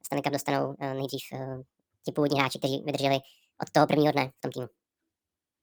Stanley Cup dostanou nejdřív ti původní hráči, kteří vydrželi od toho prvního dne v tom týmu.